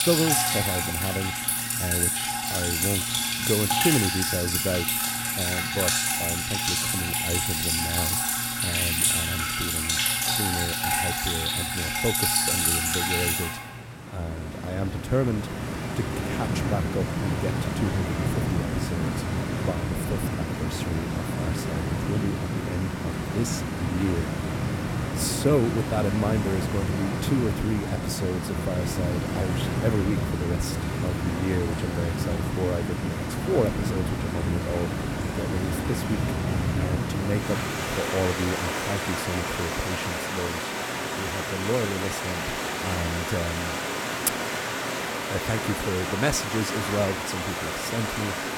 that I've been having, uh, which I won't go into too many details about. Um, but I'm thankfully coming out of them now, um, and I'm feeling. Cleaner and healthier and more focused and reinvigorated. And I am determined to catch back up and get to 250 episodes by the fifth anniversary of Fireside, which will be at the end of this year. So, with that in mind, there is going to be two or three episodes of Fireside out every week for the rest of the year, which I'm very excited for. I've written the next four episodes, which I'm hoping it all get released this week um, to make up for all of you and thank you so much for your patience those who have been loyally listening and um, uh, thank you for the messages as well that some people have sent me